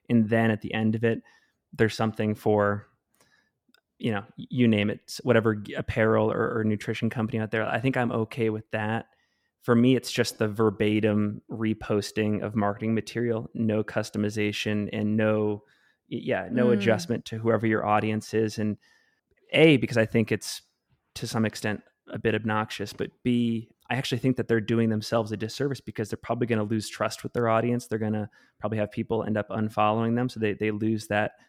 and then at the end of it there's something for you know you name it whatever apparel or, or nutrition company out there I think I'm okay with that for me it's just the verbatim reposting of marketing material, no customization and no yeah no mm. adjustment to whoever your audience is and a because I think it's to some extent a bit obnoxious but b i actually think that they're doing themselves a disservice because they're probably going to lose trust with their audience they're going to probably have people end up unfollowing them so they they lose that